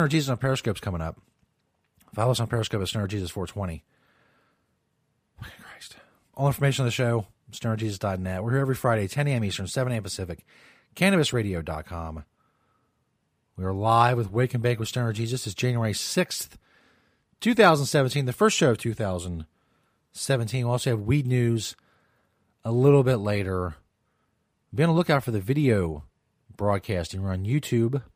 Jesus on Periscope's coming up. Follow us on Periscope at Sterner Jesus 420. Oh my Christ. All information on the show, SternerJesus.net. We're here every Friday, 10 a.m. Eastern, 7 a.m. Pacific, cannabisradio.com. We are live with Wake and Bake with Sterner Jesus. It's January 6th. 2017, the first show of 2017. We'll also have Weed News a little bit later. Be on the lookout for the video broadcasting. We're on YouTube,